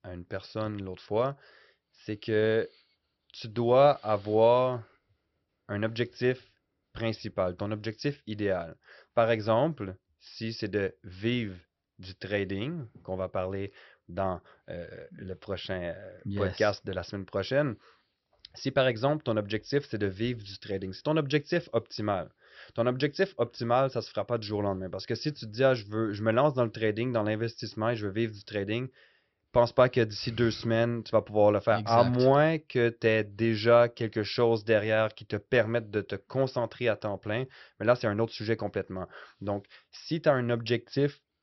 à une personne l'autre fois, c'est que tu dois avoir un objectif. Principal, ton objectif idéal. Par exemple, si c'est de vivre du trading, qu'on va parler dans euh, le prochain podcast yes. de la semaine prochaine, si par exemple ton objectif c'est de vivre du trading, c'est ton objectif optimal. Ton objectif optimal, ça ne se fera pas du jour au lendemain parce que si tu te dis, ah, je, veux, je me lance dans le trading, dans l'investissement et je veux vivre du trading, Pense pas que d'ici deux semaines, tu vas pouvoir le faire. Exact. À moins que tu aies déjà quelque chose derrière qui te permette de te concentrer à temps plein. Mais là, c'est un autre sujet complètement. Donc, si tu as un objectif